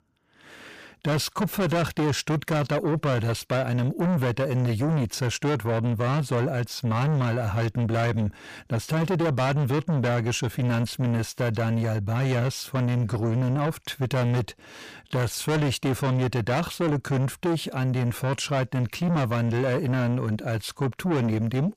Das Kupferdach der Stuttgarter Oper, das bei einem Unwetter Ende Juni zerstört worden war, soll als Mahnmal erhalten bleiben. Das teilte der baden-württembergische Finanzminister Daniel Bayers von den Grünen auf Twitter mit. Das völlig deformierte Dach solle künftig an den fortschreitenden Klimawandel erinnern und als Skulptur neben dem